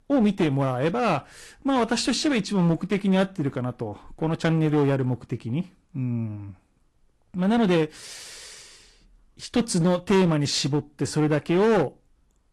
を見てもらえば、まあ私としては一番目的に合ってるかなと。このチャンネルをやる目的に。うん。まあ、なので、一つのテーマに絞ってそれだけを